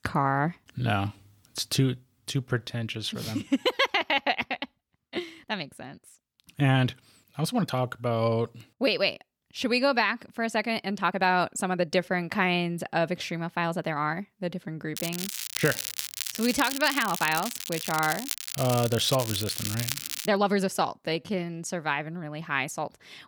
car? No. It's too too pretentious for them. that makes sense. And I also want to talk about Wait, wait. Should we go back for a second and talk about some of the different kinds of extremophiles that there are, the different groupings? Sure. So we talked about halophiles, which are uh they're salt resistant, right? they're lovers of salt they can survive in really high salt